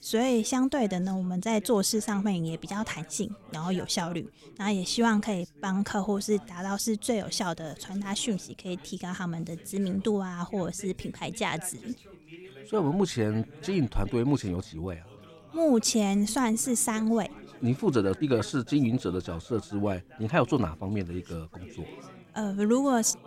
所以相对的呢，我们在做事上面也比较弹性，然后有效率。那也希望可以帮客户是达到是最有效的传达讯息，可以提高他们的知名度啊，或者是品牌价值。所以，我们目前经营团队目前有几位啊？目前算是三位。你负责的一个是经营者的角色之外，你还有做哪方面的一个工作？呃，如果